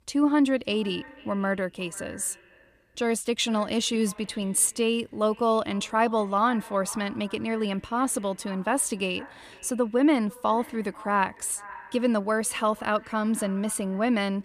280 were murder cases jurisdictional issues between state local and tribal law enforcement make it nearly impossible to investigate so the women fall through the cracks given the worse health outcomes and missing women